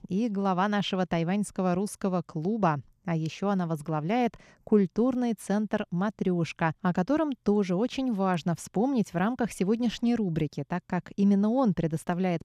и глава нашего тайваньского русского клуба. А еще она возглавляет культурный центр «Матрешка», о котором тоже очень важно вспомнить в рамках сегодняшней рубрики, так как именно он предоставляет